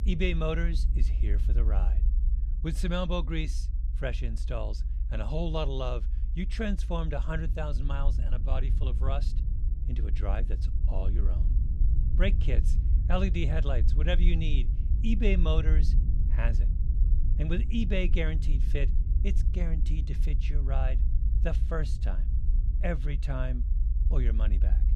eBay Motors is here for the ride. With some elbow grease, fresh installs, and a whole lot of love, you transformed 100,000 miles and a body full of rust into a drive that's all your own. Brake kits, LED headlights, whatever you need, eBay Motors has it. And with eBay Guaranteed Fit, it's guaranteed to fit your ride the first time, every time, or your money back.